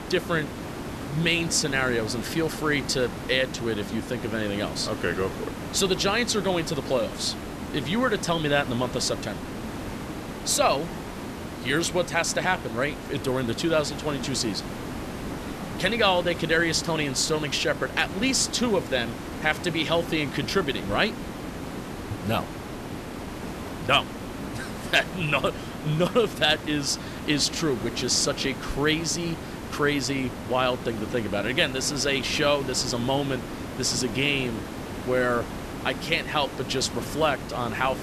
different. Main scenarios and feel free to add to it if you think of anything else. Okay, go for it. So the Giants are going to the playoffs. If you were to tell me that in the month of September. So here's what has to happen, right? During the 2022 season. Kenny Galladay, Kadarius Tony, and Stoning Shepherd, at least two of them have to be healthy and contributing, right? No. No. that none, none of that is is true which is such a crazy crazy wild thing to think about. And again, this is a show, this is a moment, this is a game where I can't help but just reflect on how